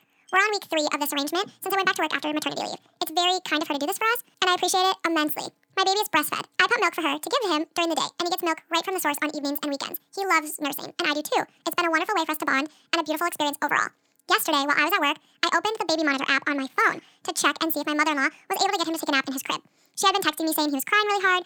We're on week three of this arrangement since I went back to work after maternity leave. It's very kind of her to do this for us and I appreciate it immensely. My baby is breastfed. I pump milk for her to give to him during the day, and he gets milk right from the source on evenings and weekends. He loves nursing, and I do too. It's been a wonderful way for us to bond and a beautiful experience overall. Yesterday, while I was at work, I opened the Baby Monitor app on my phone to check and see if my mother in law was able to get him to take a nap in his crib. She had been texting me saying he was crying really hard,